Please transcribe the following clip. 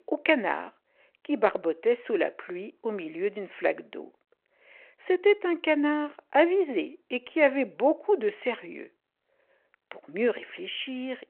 au canard, qui barbotait sous la pluie au milieu d'une flaque d'eau. C'était un canard avisé et qui avait beaucoup de sérieux. Pour mieux réfléchir,